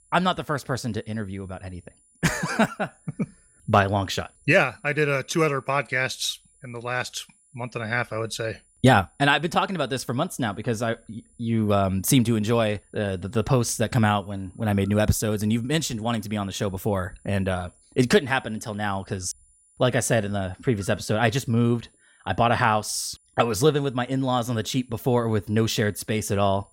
I'm not the first person to interview about anything, by a long shot. Yeah, I did uh, two other podcasts in the last month and a half. I would say. Yeah, and I've been talking about this for months now because I, you, um, seem to enjoy uh, the the posts that come out when when I made new episodes, and you've mentioned wanting to be on the show before, and uh, it couldn't happen until now because, like I said in the previous episode, I just moved, I bought a house. I was living with my in-laws on the cheap before, with no shared space at all,